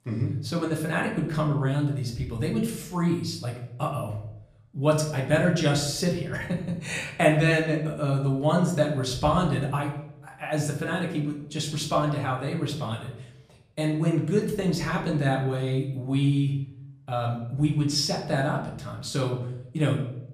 So when the fanatic would come around to these people, they would freeze like, uh oh, What's I better just sit here. and then uh, the ones that responded, I as the fanatic, he would just respond to how they responded. And when good things happened that way, we um, we would set that up at times. So you know.